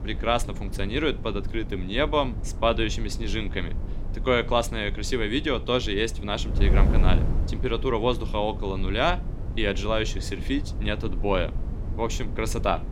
прекрасно функционирует под открытым небом с падающими снежинками. Такое классное и красивое видео тоже есть в нашем телеграм-канале. Температура воздуха около нуля, и от желающих серфить нет отбоя. В общем, красота.